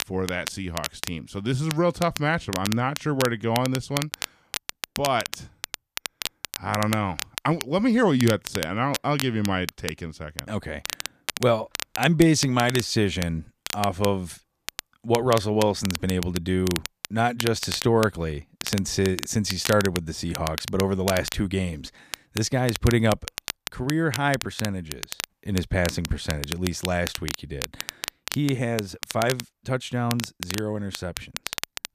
for that Seahawks team. So this is a real tough matchup. I'm not sure where to go on this one, but I don't know. I'm, let me hear what you have to say, and I'll, I'll give you my take in a second. Okay. Well, I'm basing my decision off of what Russell Wilson's been able to do. Not just historically, since he started with the Seahawks, but over the last two games. This guy is putting up career high percentages in his passing percentage, at least last week he did. He has five touchdowns, zero interceptions.